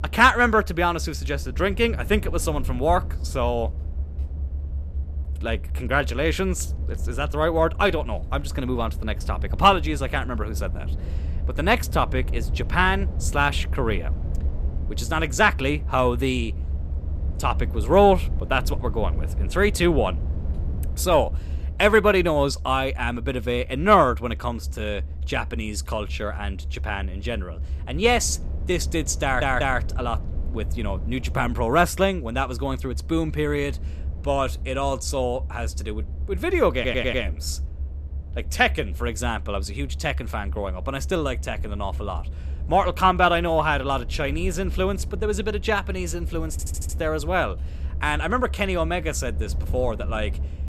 I can't remember, to be honest, who suggested drinking. I think it was someone from work. So, like, congratulations. Is that the right word? I don't know. I'm just going to move on to the next topic. Apologies, I can't remember who said that. But the next topic is Japan slash Korea. Which is not exactly how the topic was wrote, but that's what we're going with. In 3, two, 1. So, everybody knows I am a bit of a, a nerd when it comes to Japanese culture and Japan in general. And yes, this did start a lot with, you know, New Japan Pro Wrestling when that was going through its boom period, but it also has to do with, with video games like Tekken for example I was a huge Tekken fan growing up and I still like Tekken an awful lot. Mortal Kombat I know had a lot of Chinese influence but there was a bit of Japanese influence there as well. And I remember Kenny Omega said this before that like